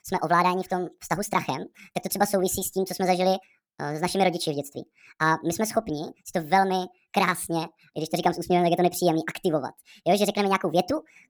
jsme ovládáni v tom vztahu strachem, tak to třeba souvisí s tím, co jsme zažili uh, s našimi rodiči v dětství. A my jsme schopni si to velmi krásně i když to říkám s úsměvem, tak je to nepříjemný, aktivovat. Jo, že řekneme nějakou větu,